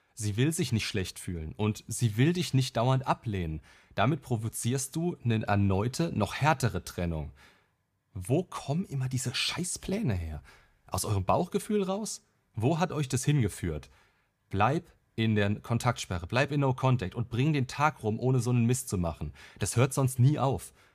Sie will sich nicht schlecht fühlen und sie will dich nicht dauernd ablehnen. Damit provozierst du eine erneute, noch härtere Trennung. Wo kommen immer diese Scheißpläne her? Aus eurem Bauchgefühl raus? Wo hat euch das hingeführt? Bleib in der Kontaktsperre, bleib in No Contact und bring den Tag rum, ohne so einen Mist zu machen. Das hört sonst nie auf.